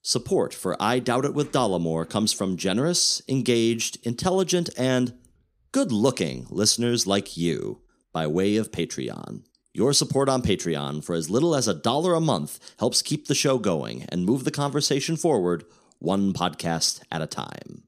Support for I Doubt It with Dollamore comes from generous, engaged, intelligent, and good-looking listeners like you. By way of Patreon, your support on Patreon for as little as a dollar a month helps keep the show going and move the conversation forward, one podcast at a time.